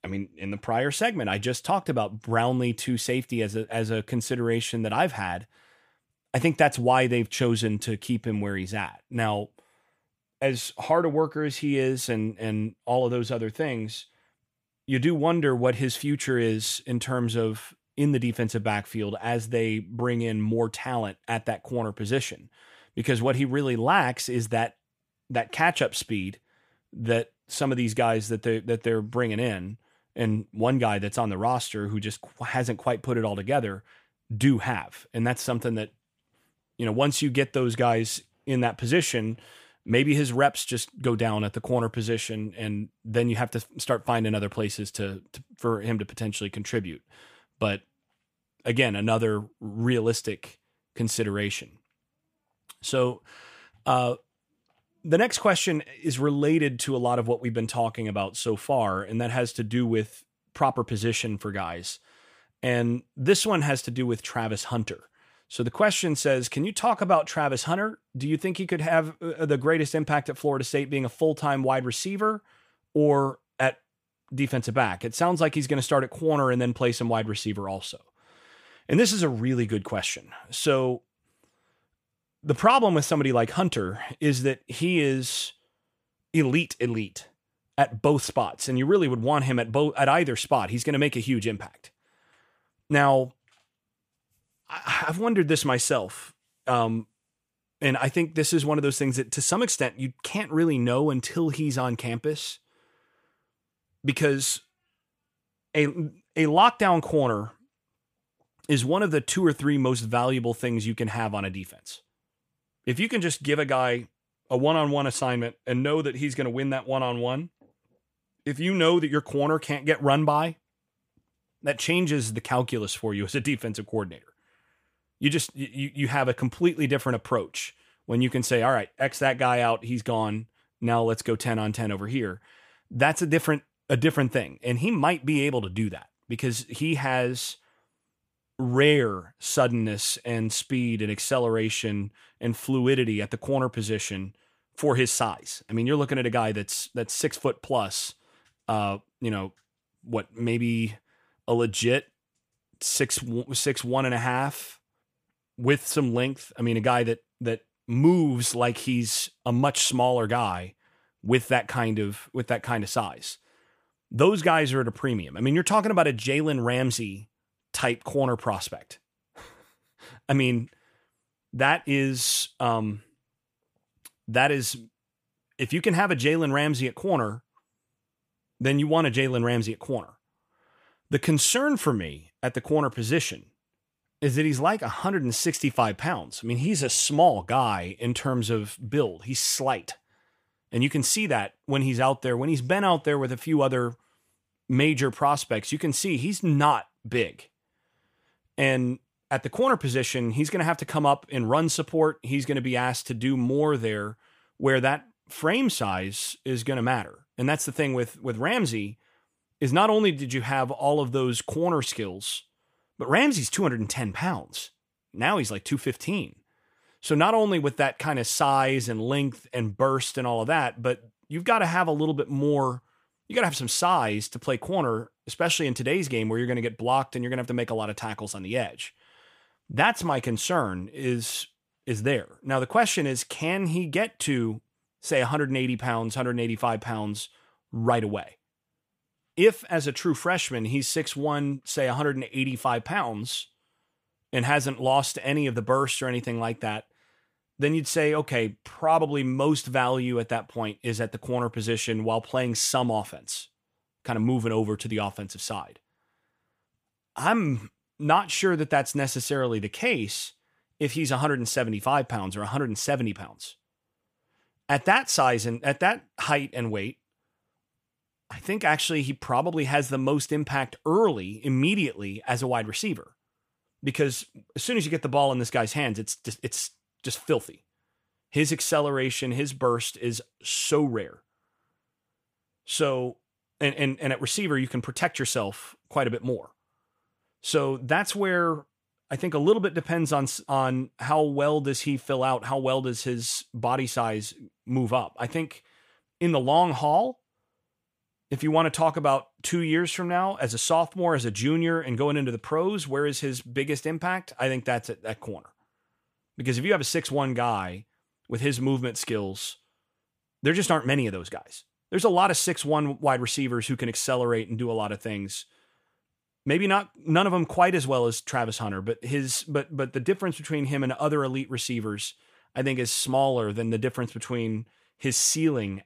i mean in the prior segment, I just talked about Brownlee to safety as a as a consideration that I've had, I think that's why they've chosen to keep him where he's at now, as hard a worker as he is and and all of those other things, you do wonder what his future is in terms of in the defensive backfield, as they bring in more talent at that corner position, because what he really lacks is that that catch up speed that some of these guys that they that they're bringing in, and one guy that's on the roster who just qu- hasn't quite put it all together, do have, and that's something that you know once you get those guys in that position, maybe his reps just go down at the corner position, and then you have to start finding other places to, to for him to potentially contribute but again another realistic consideration so uh, the next question is related to a lot of what we've been talking about so far and that has to do with proper position for guys and this one has to do with travis hunter so the question says can you talk about travis hunter do you think he could have the greatest impact at florida state being a full-time wide receiver or defensive back it sounds like he's going to start at corner and then play some wide receiver also and this is a really good question so the problem with somebody like hunter is that he is elite elite at both spots and you really would want him at both at either spot he's going to make a huge impact now i've wondered this myself um, and i think this is one of those things that to some extent you can't really know until he's on campus because a a lockdown corner is one of the two or three most valuable things you can have on a defense if you can just give a guy a one-on-one assignment and know that he's going to win that one-on-one if you know that your corner can't get run by that changes the calculus for you as a defensive coordinator you just you you have a completely different approach when you can say all right x that guy out he's gone now let's go 10 on 10 over here that's a different a different thing. And he might be able to do that because he has rare suddenness and speed and acceleration and fluidity at the corner position for his size. I mean, you're looking at a guy that's that's six foot plus, uh, you know, what, maybe a legit six six one and a half with some length. I mean, a guy that, that moves like he's a much smaller guy with that kind of with that kind of size. Those guys are at a premium. I mean, you're talking about a Jalen Ramsey type corner prospect. I mean, that is, um, that is, if you can have a Jalen Ramsey at corner, then you want a Jalen Ramsey at corner. The concern for me at the corner position is that he's like 165 pounds. I mean, he's a small guy in terms of build, he's slight. And you can see that when he's out there, when he's been out there with a few other, major prospects you can see he's not big and at the corner position he's going to have to come up and run support he's going to be asked to do more there where that frame size is going to matter and that's the thing with with ramsey is not only did you have all of those corner skills but ramsey's 210 pounds now he's like 215 so not only with that kind of size and length and burst and all of that but you've got to have a little bit more you gotta have some size to play corner, especially in today's game where you're gonna get blocked and you're gonna have to make a lot of tackles on the edge. That's my concern, is is there. Now the question is, can he get to say 180 pounds, 185 pounds right away? If as a true freshman, he's six one, say 185 pounds, and hasn't lost any of the bursts or anything like that. Then you'd say, okay, probably most value at that point is at the corner position while playing some offense, kind of moving over to the offensive side. I'm not sure that that's necessarily the case if he's 175 pounds or 170 pounds. At that size and at that height and weight, I think actually he probably has the most impact early, immediately as a wide receiver. Because as soon as you get the ball in this guy's hands, it's, just, it's, just filthy his acceleration his burst is so rare so and, and and at receiver you can protect yourself quite a bit more so that's where I think a little bit depends on on how well does he fill out how well does his body size move up I think in the long haul if you want to talk about two years from now as a sophomore as a junior and going into the pros where is his biggest impact I think that's at that corner because if you have a 6-1 guy with his movement skills there just aren't many of those guys there's a lot of 6-1 wide receivers who can accelerate and do a lot of things maybe not none of them quite as well as Travis Hunter but his but but the difference between him and other elite receivers i think is smaller than the difference between his ceiling